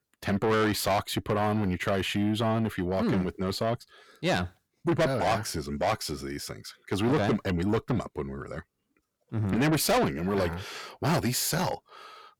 temporary socks you put on when you try shoes on if you walk hmm. in with no socks. Yeah. We bought oh, boxes yeah. and boxes of these things. Because we okay. looked them and we looked them up when we were there. Mm-hmm. And they were selling. And we're yeah. like, wow, these sell.